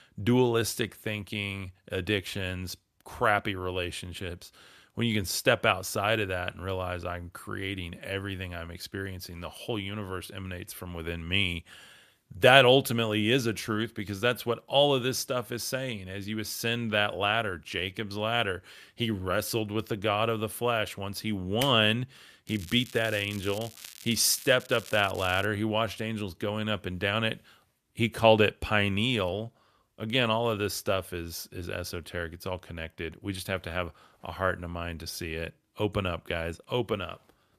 Dualistic thinking, addictions, crappy relationships. When you can step outside of that and realize I'm creating everything I'm experiencing, the whole universe emanates from within me. That ultimately is a truth because that's what all of this stuff is saying. As you ascend that ladder, Jacob's ladder, he wrestled with the God of the flesh. Once he won, he beat that angel. He stepped up that ladder. He watched angels going up and down it. He called it pineal again all of this stuff is is esoteric it's all connected we just have to have a heart and a mind to see it open up guys open up